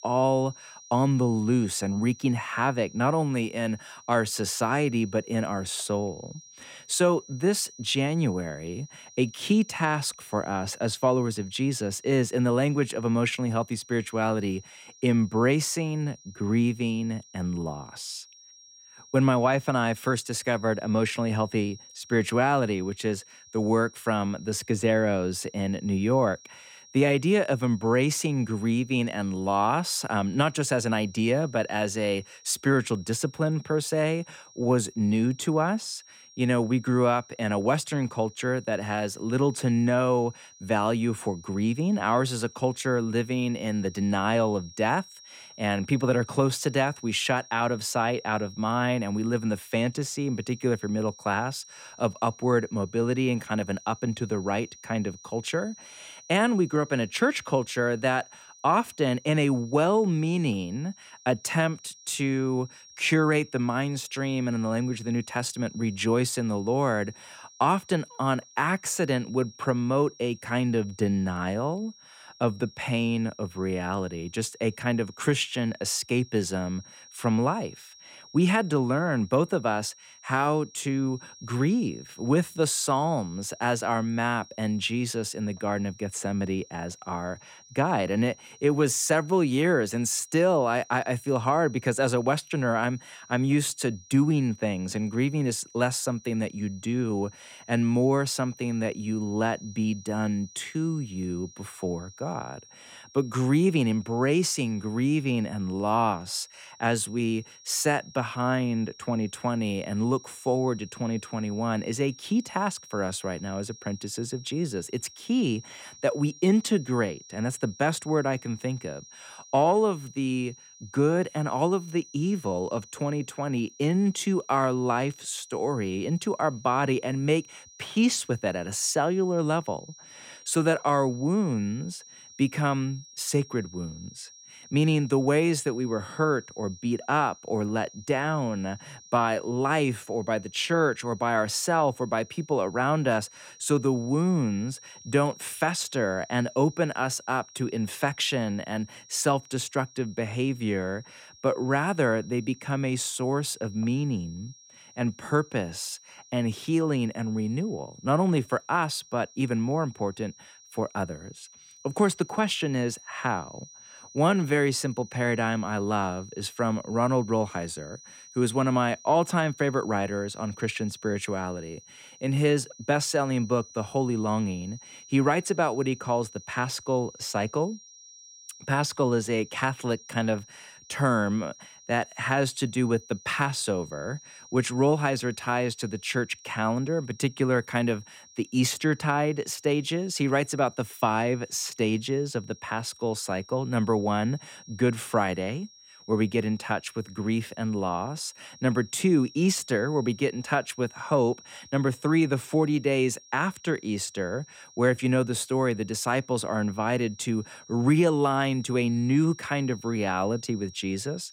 all on the loose and wreaking havoc, not only in our society, but in our soul. So, this January, a key task for us as followers of Jesus is, in the language of emotionally healthy spirituality, embracing grieving and loss. When my wife and I first discovered emotionally healthy spirituality, which is the work from the Skazeros in New York, the idea of embracing grieving and loss, um, not just as an idea, but as a spiritual discipline per se, was new to us. You know, we grew up in a Western culture that has little to no value for grieving. Ours is a culture living in the denial of death, and people that are close to death, we shut out of sight, out of mind. And we live in the fantasy, in particular for middle class, of upward mobility and kind of an up and to the right kind of culture. And we grew up in a church culture that often, in a well meaning attempt to. Curate the mainstream, and in the language of the New Testament, rejoice in the Lord. Often, on accident, would promote a kind of denial of the pain of reality, just a kind of Christian escapism from life. We had to learn, both of us, how to grieve with the Psalms as our map and Jesus in the Garden of Gethsemane as our guide. And it it was several years, and still, I I, I feel hard because as a Westerner. I'm, I'm used to doing things, and grieving is less something that you do and more something that you let be done to you before God. But grieving, embracing grieving and loss as we set behind 2020 and look forward to 2021 is a key task for us right now as apprentices of Jesus. It's key that we integrate, and that's the best word I can think of, all of the good and all of the evil. Of 2020 into our life story, into our body, and make peace with it at a cellular level so that our wounds become sacred wounds. Meaning, the ways that we were hurt or beat up or let down by life or by the church or by ourselves or by people around us, so the wounds don't fester and open us up to infection and self destructive behavior, but rather they become a source of meaning and purpose and healing and renewal, not only for us, but even more important, for others. Of course, the question is how? one very simple paradigm i love is from ronald rolheiser who is one of my all-time favorite writers on christian spirituality in his best-selling book the holy longing he writes about what he calls the paschal cycle Paschal is a Catholic kind of term that has to do with the Passover, which Rollheiser ties to the church calendar, in particular, kind of the Eastertide stages. He writes about the five stages of the Paschal cycle. Number one, Good Friday. Where we get in touch with grief and loss. Number two, Easter, where we get in touch with hope. Number three, the 40 days after Easter, where if you know the story, the disciples are invited to realign to a new kind of reality with Jesus.